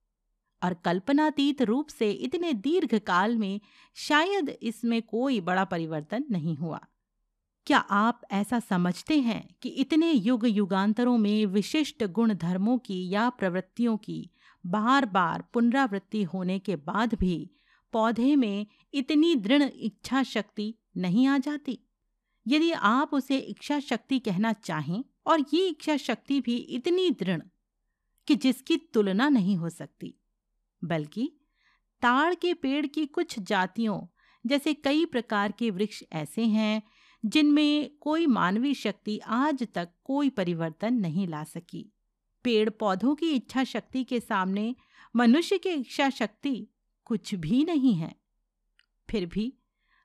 और कल्पनातीत रूप से इतने दीर्घ काल में शायद इसमें कोई बड़ा परिवर्तन नहीं हुआ क्या आप ऐसा समझते हैं कि इतने युग युगांतरों में विशिष्ट गुण धर्मों की या प्रवृत्तियों की बार बार पुनरावृत्ति होने के बाद भी पौधे में इतनी दृढ़ इच्छा शक्ति नहीं आ जाती यदि आप उसे इच्छा शक्ति कहना चाहें और ये इच्छा शक्ति भी इतनी दृढ़ जिसकी तुलना नहीं हो सकती बल्कि ताड़ के पेड़ की कुछ जातियों जैसे कई प्रकार के वृक्ष ऐसे हैं जिनमें कोई मानवीय शक्ति आज तक कोई परिवर्तन नहीं ला सकी पेड़ पौधों की इच्छा शक्ति के सामने मनुष्य की इच्छा शक्ति कुछ भी नहीं है फिर भी